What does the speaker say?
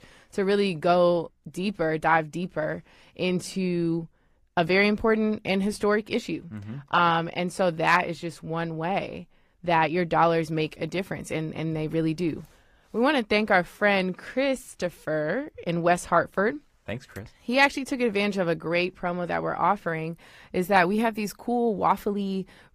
to really go deeper, dive deeper into a very important and historic issue. Mm-hmm. Um and so that is just one way that your dollars make a difference and, and they really do. We want to thank our friend Christopher in West Hartford. Thanks, Chris. He actually took advantage of a great promo that we're offering is that we have these cool, waffly,